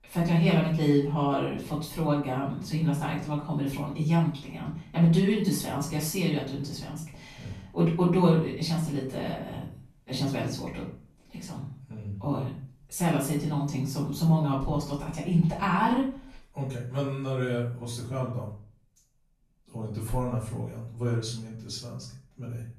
för att jag hela mitt liv har fått frågan så himla starkt. Vad kommer det ifrån egentligen? Ja, men du är ju inte svensk. Jag ser ju att du inte är svensk. Mm. Och, och då känns det lite... Det känns väldigt svårt att, liksom, mm. att sälla sig till någonting som så många har påstått att jag inte är. Okej, okay, men när du är hos dig själv då? Och inte får den här frågan. Vad är det som inte är svenskt med dig?